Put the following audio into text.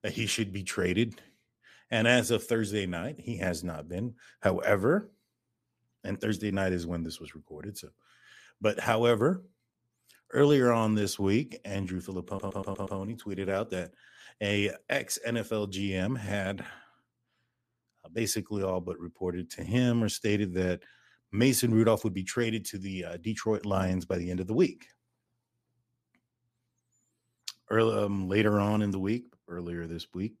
that he should be traded, and as of Thursday night, he has not been. However, and Thursday night is when this was recorded. So, but however. Earlier on this week, Andrew Filippone tweeted out that a ex NFL GM had basically all but reported to him or stated that Mason Rudolph would be traded to the uh, Detroit Lions by the end of the week. Early, um, later on in the week, earlier this week,